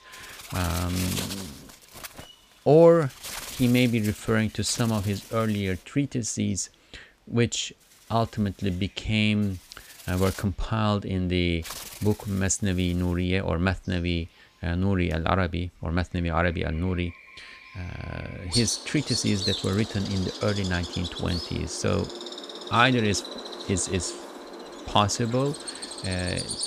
um, or he may be referring to some of his earlier treatises which ultimately became uh, were compiled in the book Mesnevi Nuriye or Mesnevi uh, Nuri al Arabi or Masnavi Arabi al Nuri. Uh, his treatises that were written in the early 1920s. So either is is is possible. Uh,